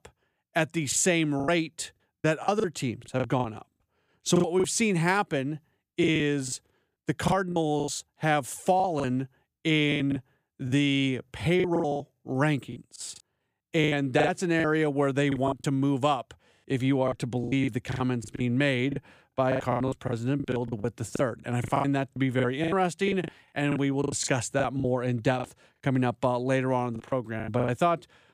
at the same rate that other teams have gone up. So, what we've seen happen is the Cardinals have fallen in the payroll rankings. And that's an area where they want to move up if you are to believe the comments being made by Cardinals president Bill DeWitt III. And I find that to be very interesting. And we will discuss that more in depth coming up uh, later on in the program. But I thought